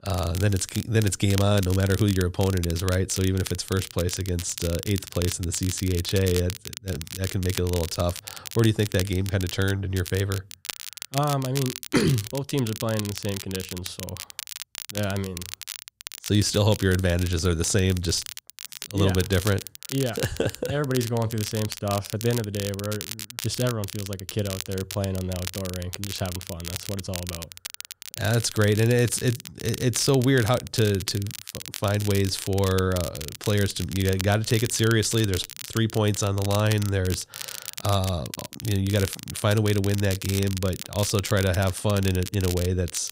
uh, then it's then it's game on, no matter who your opponent is, right? So even if it's first place against uh, eighth place in the CCHA, that, that, that can make it a little tough. Where do you think that game kind of turned in your favor? Um, I mean, both teams are playing in the same conditions, so yeah. I mean, so you still hope your advantages are the same, just a yeah. little bit different. Yeah, everybody's going through the same stuff. At the end of the day, we just everyone feels like a kid out there playing on the outdoor rink and just having fun. That's what it's all about. Yeah, that's great and it's it, it it's so weird how to to f- find ways for uh, players to you got to take it seriously there's three points on the line there's uh you know you gotta f- find a way to win that game but also try to have fun in a, in a way that's